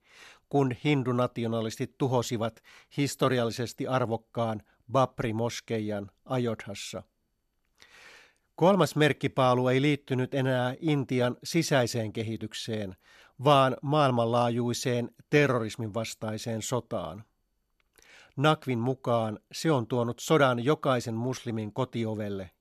kun hindunationalistit tuhosivat historiallisesti arvokkaan Babri-moskeijan Ayodhassa. Kolmas merkkipaalu ei liittynyt enää Intian sisäiseen kehitykseen, vaan maailmanlaajuiseen terrorismin vastaiseen sotaan. Nakvin mukaan se on tuonut sodan jokaisen muslimin kotiovelle